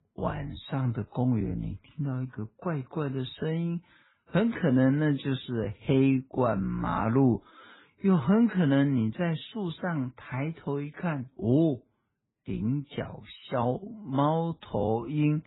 晚上的公园里听到一个怪怪的声音，很可能那就是黑冠麻鹿；又很可能你在树上抬头一看，哦，菱角鸮、猫头鹰